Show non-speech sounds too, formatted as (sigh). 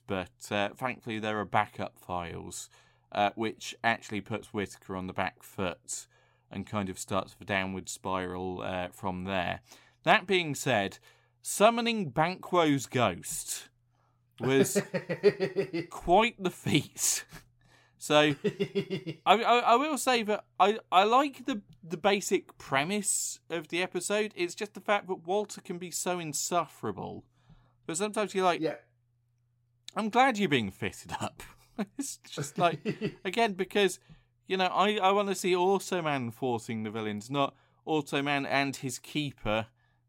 but uh, thankfully there are backup files, uh, which actually puts Whitaker on the back foot and kind of starts the downward spiral uh, from there. That being said, summoning Banquo's ghost was (laughs) quite the feat. (laughs) so I, I, I will say that I, I like the, the basic premise of the episode, it's just the fact that Walter can be so insufferable but sometimes you're like, yeah, i'm glad you're being fitted up. (laughs) it's just like, (laughs) again, because, you know, i, I want to see also man forcing the villains, not Auto Man and his keeper,